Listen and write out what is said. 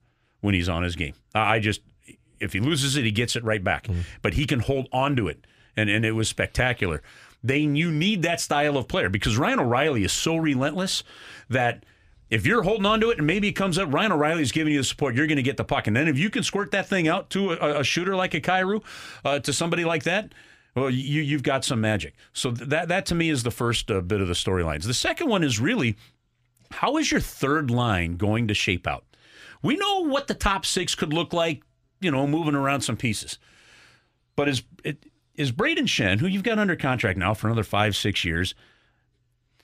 When he's on his game, I just, if he loses it, he gets it right back. Mm. But he can hold on to it. And and it was spectacular. They, you need that style of player because Ryan O'Reilly is so relentless that if you're holding onto it and maybe it comes up, Ryan O'Reilly's giving you the support, you're going to get the puck. And then if you can squirt that thing out to a, a shooter like a Kyru, uh to somebody like that, well, you, you've you got some magic. So th- that, that to me is the first uh, bit of the storylines. The second one is really how is your third line going to shape out? We know what the top six could look like, you know, moving around some pieces. But is, is Braden Shen, who you've got under contract now for another five, six years,